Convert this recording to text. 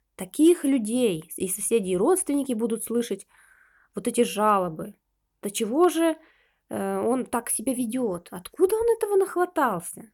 таких людей и соседи, и родственники будут слышать вот эти жалобы. До чего же он так себя ведет? Откуда он этого нахватался?